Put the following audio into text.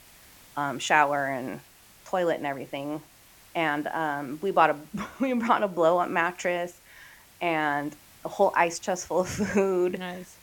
um, shower and toilet and everything, and um, we bought a we brought a blow up mattress and a whole ice chest full of food. Nice.